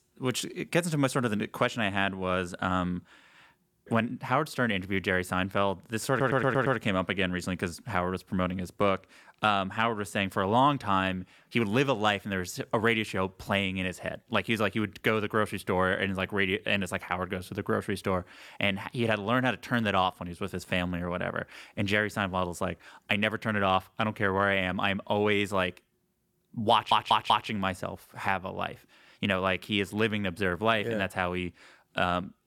which it gets into my sort of the question i had was um, when Howard Stern interviewed Jerry Seinfeld, this sort of came up again recently because Howard was promoting his book. Um, Howard was saying for a long time, he would live a life and there's a radio show playing in his head. Like he was like, he would go to the grocery store and it's, like radio, and it's like Howard goes to the grocery store. And he had to learn how to turn that off when he was with his family or whatever. And Jerry Seinfeld was like, I never turn it off. I don't care where I am. I'm always like watching myself have a life. You know, like he is living the observed life yeah. and that's how he. Um,